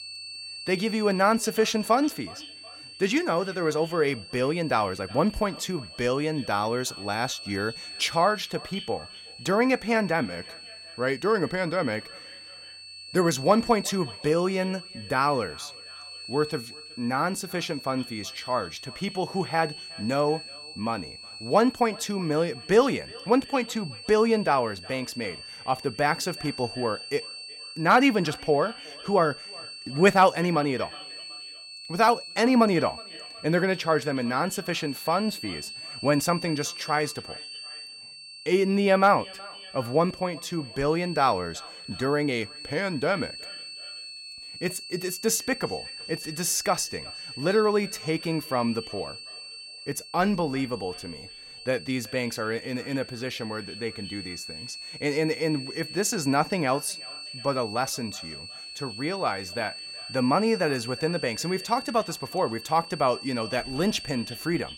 they give you a non-sufficient fund fees. Did you know that there was over a billion dollars, like one point two billion dollars last year, charged to people during a pandemic, right? During a pandemic there was 1.2 billion dollars worth of non-sufficient fund fees charged to people who had no money. 1.2 million billion, 1.2 billion dollars banks made off the backs of people who are not even just poor, who are without any money at all, without any money at all, and they're going to charge them a non-sufficient funds fees when something just tries to pull in the amount. Of 1.2 billion dollars during a pandemic. It's, it's despicable. It's disgusting. Literally taking from the poor. It's unbelievable to me that these banks are in, in a position where they can do these things. And, and, and if this is nothing else but a lesson to you to realize that the money that is within the banks, and we've talked about this before, we've talked about you know that linchpin to freedom,